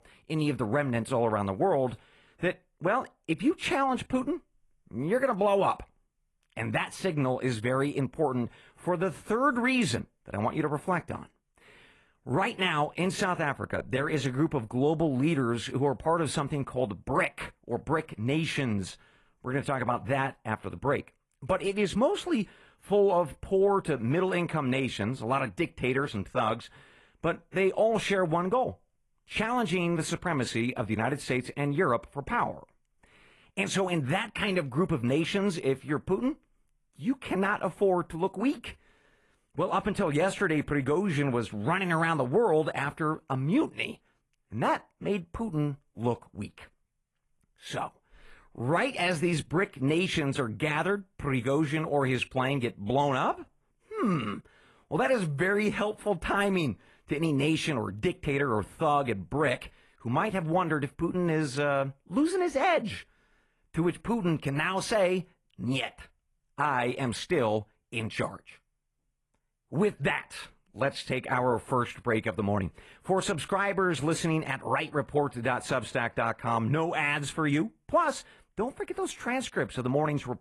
any of the remnants all around the world that, well, if you challenge Putin, you're going to blow up. And that signal is very important for the third reason. That I want you to reflect on. Right now in South Africa, there is a group of global leaders who are part of something called BRIC or BRIC nations. We're going to talk about that after the break. But it is mostly full of poor to middle income nations, a lot of dictators and thugs, but they all share one goal challenging the supremacy of the United States and Europe for power. And so, in that kind of group of nations, if you're Putin, you cannot afford to look weak. Well, up until yesterday, Prigozhin was running around the world after a mutiny, and that made Putin look weak. So, right as these brick nations are gathered, Prigozhin or his plane get blown up. Hmm. Well, that is very helpful timing to any nation or dictator or thug at brick who might have wondered if Putin is uh, losing his edge. To which Putin can now say, "Nyet, I am still in charge." With that, let's take our first break of the morning. For subscribers listening at writereport.substack.com, no ads for you. Plus, don't forget those transcripts of the morning's